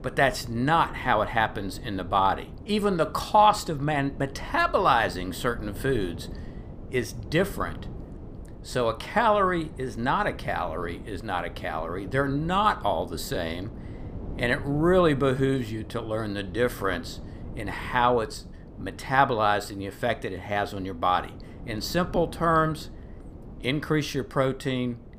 but that's not how it happens in the body. Even the cost of man metabolizing certain foods is different. So a calorie is not a calorie, is not a calorie. They're not all the same. And it really behooves you to learn the difference in how it's metabolized and the effect that it has on your body. In simple terms, increase your protein,